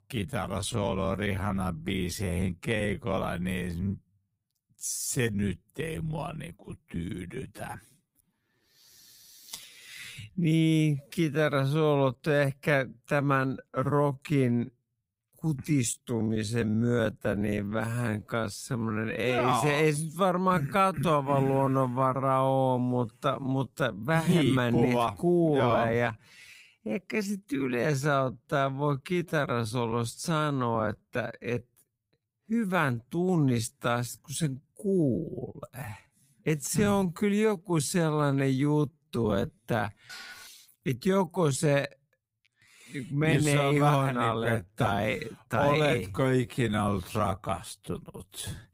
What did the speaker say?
kitarasolo Rihannan biiseihin keikolla, niin se nyt ei mua niinku tyydytä. Niin, kitarasoolo on ehkä tämän rokin kutistumisen myötä, niin vähän kanssa semmoinen, joo. ei se ei varmaan katoava luonnonvara ole, mutta, mutta, vähemmän niin kuva, niitä kuulee. Joo. Ja ehkä sitten yleensä voi kitarasolosta sanoa, että, että, hyvän tunnistaa, kun sen kuulee. Että hmm. se on kyllä joku sellainen juttu, että, että joko se Menee Oletko ikinä ollut rakastunut?